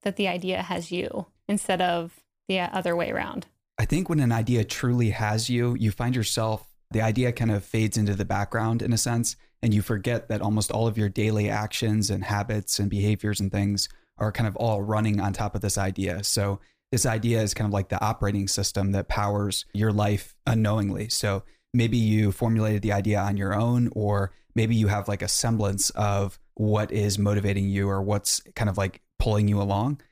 that the idea has you instead of the other way around. I think when an idea truly has you, you find yourself, the idea kind of fades into the background in a sense, and you forget that almost all of your daily actions and habits and behaviors and things are kind of all running on top of this idea. So this idea is kind of like the operating system that powers your life unknowingly. So maybe you formulated the idea on your own, or maybe you have like a semblance of what is motivating you or what's kind of like. Pulling you along.